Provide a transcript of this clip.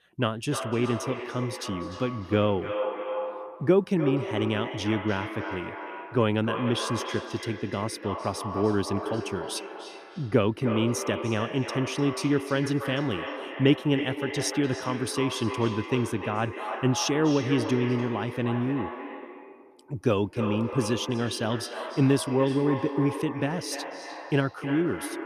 not just wait until it comes to you but go go can mean heading out geographically going on that missions trip to take the gospel across borders and cultures go can mean stepping out intentionally to your friends and family making an effort to steer the conversation toward the things that God and share what he is doing in your life and in you go can mean positioning ourselves in this world where we we fit best in our careers